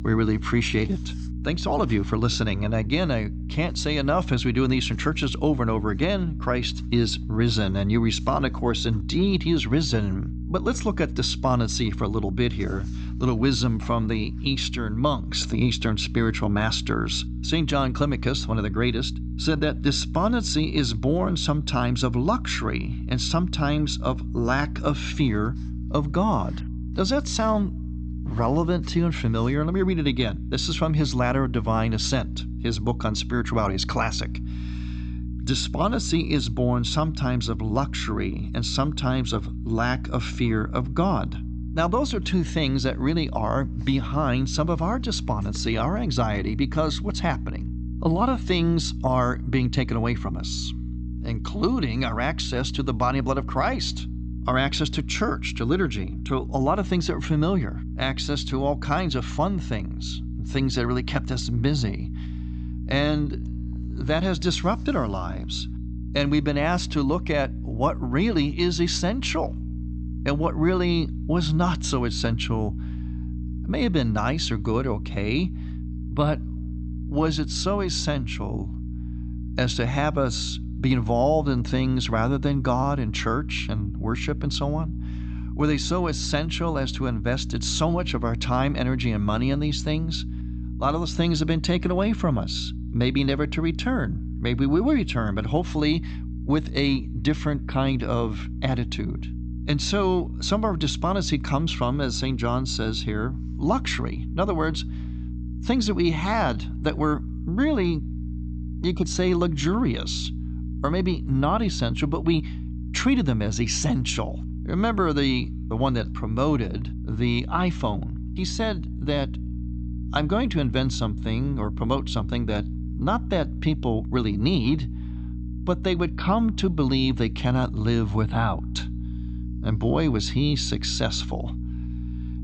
We really appreciate it. Thanks to all of you for listening. And again, I can't say enough, as we do in the Eastern churches over and over again, Christ is risen. And you respond, of course, indeed, He is risen. But let's look at despondency for a little bit here. A little wisdom from the Eastern monks, the Eastern spiritual masters. St. John Climacus, one of the greatest, said that despondency is born sometimes of luxury and sometimes of lack of fear of God. Does that sound? relevant to you and familiar let me read it again this is from his ladder of divine ascent his book on spirituality is classic despondency is born sometimes of luxury and sometimes of lack of fear of god. now those are two things that really are behind some of our despondency our anxiety because what's happening a lot of things are being taken away from us including our access to the body and blood of christ. Our access to church, to liturgy, to a lot of things that were familiar, access to all kinds of fun things, things that really kept us busy, and that has disrupted our lives. And we've been asked to look at what really is essential, and what really was not so essential. It may have been nice or good, or okay, but was it so essential as to have us? be involved in things rather than God and church and worship and so on? Were they so essential as to have invested so much of our time, energy, and money in these things? A lot of those things have been taken away from us, maybe never to return. Maybe we will return, but hopefully with a different kind of attitude. And so some of our despondency comes from, as Saint John says here, luxury. In other words, things that we had that were really, you could say luxurious, or maybe not essential but we treated them as essential remember the, the one that promoted the iphone he said that i'm going to invent something or promote something that not that people really need but they would come to believe they cannot live without and boy was he successful